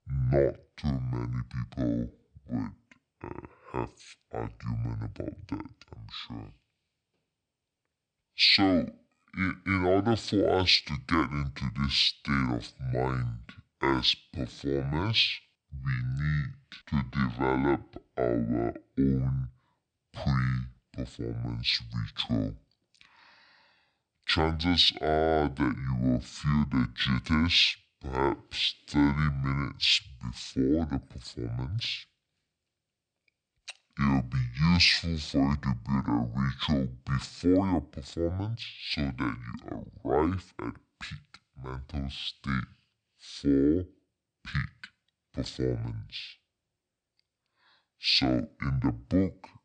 not too many people would uh, have argument about that, I'm sure. So, in, in order for us to get into this state of mind as performers, we need to develop our own pre-performance ritual. Chances are that you will feel the jitters perhaps 30 minutes before the performance it will be useful for you to build a ritual before your performance so that you arrive at peak mental state for peak performance so in the book